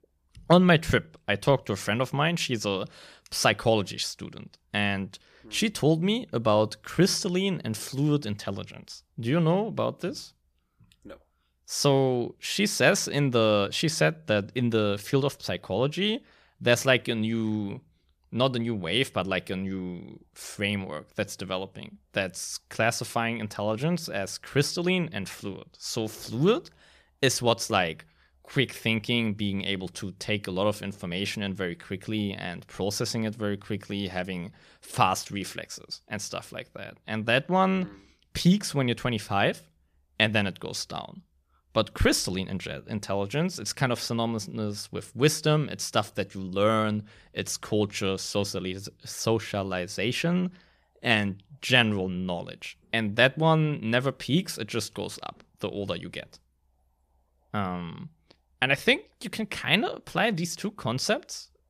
on my trip, I talked to a friend of mine. She's a psychology student, and mm-hmm. she told me about crystalline and fluid intelligence. Do you know about this? No. So she says in the she said that in the field of psychology, there's like a new. Not a new wave, but like a new framework that's developing that's classifying intelligence as crystalline and fluid. So, fluid is what's like quick thinking, being able to take a lot of information in very quickly and processing it very quickly, having fast reflexes and stuff like that. And that one peaks when you're 25 and then it goes down. But crystalline inge- intelligence, it's kind of synonymous with wisdom, it's stuff that you learn, it's culture, socializ- socialization, and general knowledge. And that one never peaks, it just goes up the older you get. Um, and I think you can kind of apply these two concepts